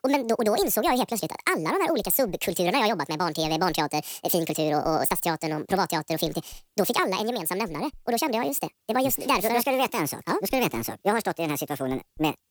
Och, men då, och då insåg jag ju helt plötsligt att alla de här olika subkulturerna jag har jobbat med, barn-tv, barnteater, finkultur och, och, och stadsteatern och privatteater och film, då fick alla en gemensam nämnare. Och då kände jag, just det. Det var just därför då, då ska du veta en sak. Ja. Då ska du veta en sak. Jag har stått i den här situationen med